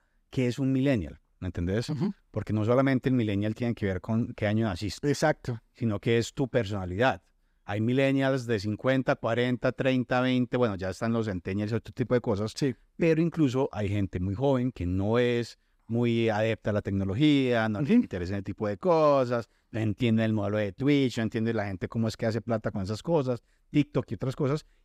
qué es un millennial. ¿Me entiendes? Uh-huh. Porque no solamente el millennial tiene que ver con qué año naciste. Exacto. Sino que es tu personalidad. Hay millennials de 50, 40, 30, 20. Bueno, ya están los centennials y otro tipo de cosas, sí. Pero incluso hay gente muy joven que no es muy adepta a la tecnología, no uh-huh. le interesa en el tipo de cosas, no entiende el modelo de Twitch, no entiende la gente cómo es que hace plata con esas cosas, TikTok y otras cosas.